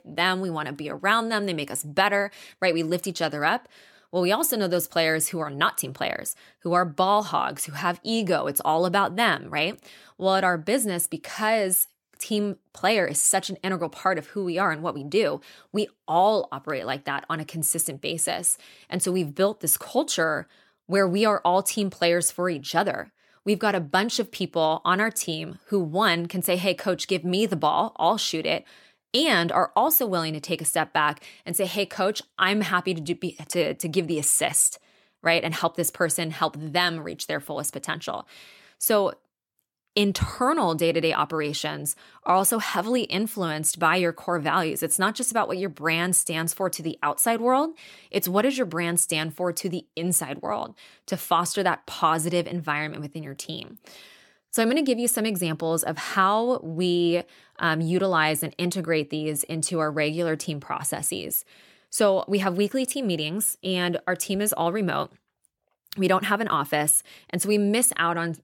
them. We want to be around them. They make us better, right? We lift each other up. Well, we also know those players who are not team players, who are ball hogs, who have ego. It's all about them, right? Well, at our business, because team player is such an integral part of who we are and what we do, we all operate like that on a consistent basis. And so we've built this culture where we are all team players for each other. We've got a bunch of people on our team who, one, can say, "Hey, coach, give me the ball, I'll shoot it," and are also willing to take a step back and say, "Hey, coach, I'm happy to do, be, to, to give the assist, right, and help this person help them reach their fullest potential." So. Internal day to day operations are also heavily influenced by your core values. It's not just about what your brand stands for to the outside world, it's what does your brand stand for to the inside world to foster that positive environment within your team. So, I'm going to give you some examples of how we um, utilize and integrate these into our regular team processes. So, we have weekly team meetings, and our team is all remote. We don't have an office. And so we miss out on